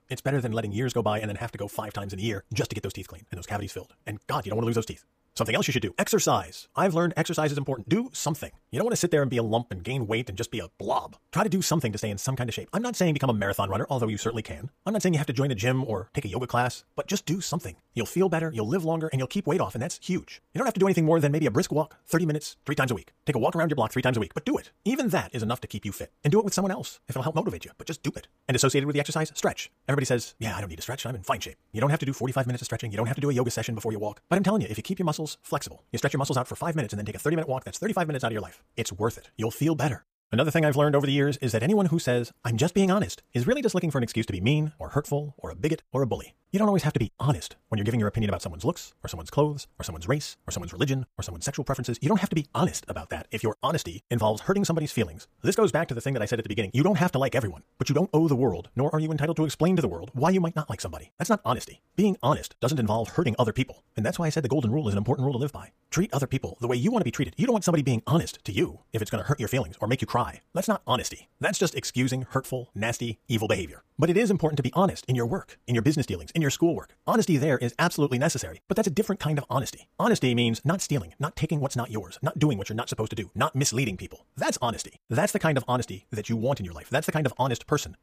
it's better than letting years go by and then have to go five times in a year just to get those teeth clean and those cavities filled. And God, you don't want to lose those teeth. Something else you should do exercise. I've learned exercise is important. Do something. You don't want to sit there and be a lump and gain weight and just be a blob. Try to do something to stay in some kind of shape. I'm not saying become a marathon runner, although you certainly can. I'm not saying you have to join a gym or take a yoga class, but just do something. You'll feel better, you'll live longer, and you'll keep weight off, and that's huge. You don't have to do anything more than maybe a brisk walk, 30 minutes, three times a week. Take a walk around your block three times a week, but do it. Even that is enough to keep you fit. And do it with someone else if it'll help motivate you, but just do it. And associated with the exercise, stretch. Everybody says, Yeah, I don't need to stretch. I'm in fine shape. You don't have to do 45 minutes of stretching. You don't have to do a yoga session before you walk. But I'm telling you, if you keep your muscles flexible, you stretch your muscles out for five minutes and then take a 30 minute walk, that's 35 minutes out of your life. It's worth it. You'll feel better. Another thing I've learned over the years is that anyone who says, I'm just being honest, is really just looking for an excuse to be mean or hurtful or a bigot or a bully. You don't always have to be honest when you're giving your opinion about someone's looks or someone's clothes or someone's race or someone's religion or someone's sexual preferences. You don't have to be honest about that if your honesty involves hurting somebody's feelings. This goes back to the thing that I said at the beginning. You don't have to like everyone, but you don't owe the world, nor are you entitled to explain to the world why you might not like somebody. That's not honesty. Being honest doesn't involve hurting other people. And that's why I said the golden rule is an important rule to live by. Treat other people the way you want to be treated. You don't want somebody being honest to you if it's going to hurt your feelings or make you cry. That's not honesty. That's just excusing hurtful, nasty, evil behavior. But it is important to be honest in your work, in your business dealings, in your schoolwork. Honesty there is absolutely necessary. But that's a different kind of honesty. Honesty means not stealing, not taking what's not yours, not doing what you're not supposed to do, not misleading people. That's honesty. That's the kind of honesty that you want in your life. That's the kind of honest person